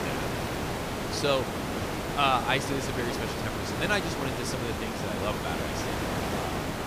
that. So. Uh, I said, this is a very special time for us. And then I just went into some of the things that I love about her. I said, um,